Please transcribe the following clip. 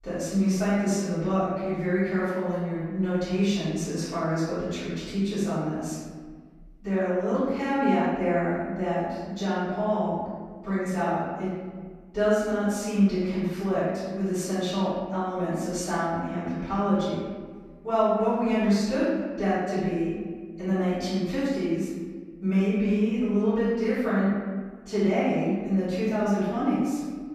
this, and you cite this in the book. You're very careful in your notations as far as what the church teaches on this. There are a little caveat there that John Paul brings out. It does not seem to conflict with essential elements of sound anthropology. Well, what we understood death to be in the 1950s may be a little bit different. Today in the two thousand twenties,